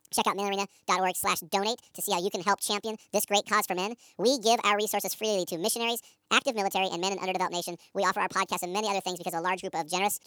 check out menarena.org slash donate to see how you can help champion this great cause for men we give our resources freely to missionaries active military, and men in underdeveloped nation. We offer our podcast and many other things because of a large group of generous